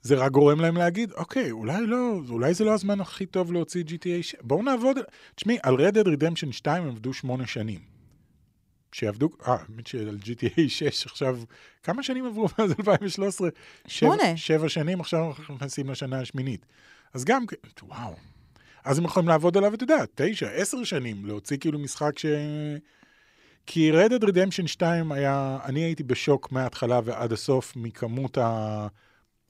זה רק גורם להם להגיד, אוקיי, אולי, לא, אולי זה לא הזמן הכי טוב להוציא את GTA 6, בואו נעבוד, תשמעי, על Red Dead Redemption 2 הם עבדו שמונה שנים. שעבדו, אה, האמת שעל GTA 6 עכשיו, כמה שנים עברו מאז 2013? שמונה. שבע, שבע שנים, עכשיו אנחנו נכנסים לשנה השמינית. אז גם, וואו. אז הם יכולים לעבוד עליו, אתה יודע, תשע, עשר שנים, להוציא כאילו משחק ש... כי Red Dead Redemption 2 היה, אני הייתי בשוק מההתחלה ועד הסוף מכמות ה...